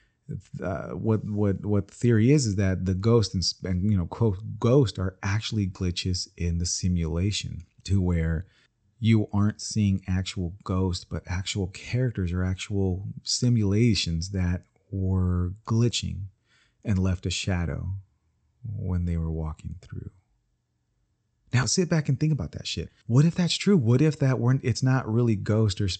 What what what theory is is that the ghosts and and, you know quote ghosts are actually glitches in the simulation to where you aren't seeing actual ghosts but actual characters or actual simulations that were glitching and left a shadow when they were walking through. Now sit back and think about that shit. What if that's true? What if that weren't? It's not really ghosts or